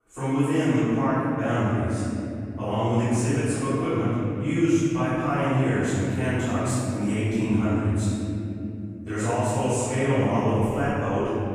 from within the park boundaries, along with exhibits of equipment used by pioneers and Cantucks in the 1800s. There's also a scale model of a flatboat,